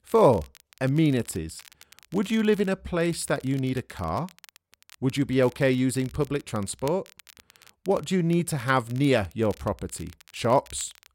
4. Amenities. Would you live in a place that you need a car? Would you be okay using public transport? What do you need to have near your property? Shops?